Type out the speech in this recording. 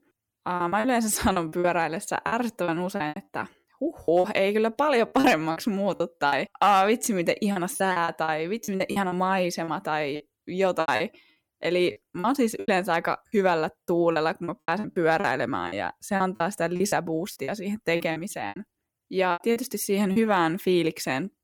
Mä yleensä sanon pyöräillessä ärsyttävän usein, että huho, ei kyllä paljon paremmaksi muutu, tai Aa, vitsi miten ihana sää, tai vitsi miten ihana maisema, tai jotain. Eli mä oon siis yleensä aika hyvällä tuulella, kun mä pääsen pyöräilemään ja se antaa sitä lisäboostia siihen tekemiseen. Ja tietysti siihen hyvään fiilikseen